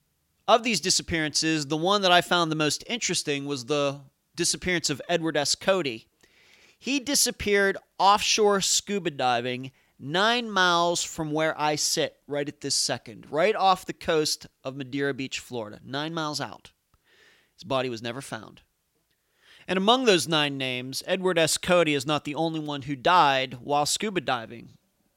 of these disappearances, the one that I found the most interesting was the disappearance of Edward S. Cody. He disappeared offshore scuba diving Nine miles from where I sit, right at this second, right off the coast of Madeira Beach, Florida, nine miles out. His body was never found. And among those nine names, Edward S. Cody is not the only one who died while scuba diving.